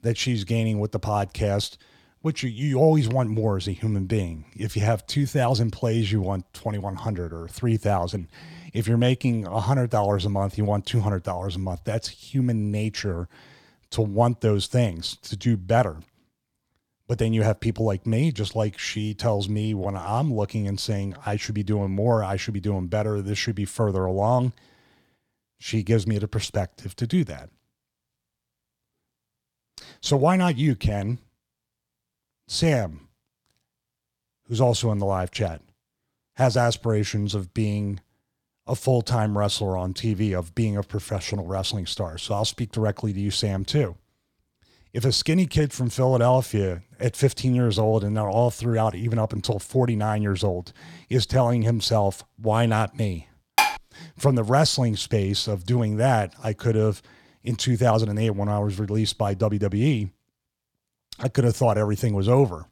that she's gaining with the podcast, which you, you always want more as a human being. If you have 2,000 plays, you want 2,100 or 3,000. If you're making $100 a month, you want $200 a month. That's human nature to want those things to do better. But then you have people like me, just like she tells me when I'm looking and saying, I should be doing more, I should be doing better, this should be further along. She gives me the perspective to do that. So why not you, Ken? Sam, who's also in the live chat, has aspirations of being a full-time wrestler on TV, of being a professional wrestling star. So I'll speak directly to you, Sam, too. If a skinny kid from Philadelphia at 15 years old and not all throughout, even up until 49 years old, is telling himself, why not me? From the wrestling space of doing that, I could have in 2008, when I was released by WWE, I could have thought everything was over,